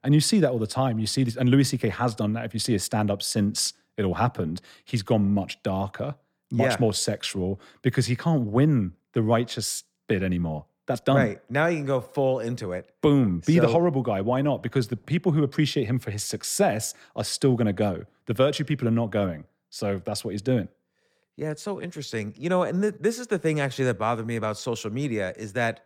And you see that all the time. You see this. And Louis C.K. has done that. If you see a stand up since it all happened, he's gone much darker, much yeah. more sexual, because he can't win the righteous bit anymore. That's done. Right. Now you can go full into it. Boom. Be so, the horrible guy. Why not? Because the people who appreciate him for his success are still going to go. The virtue people are not going. So that's what he's doing. Yeah, it's so interesting. You know, and this is the thing actually that bothered me about social media is that,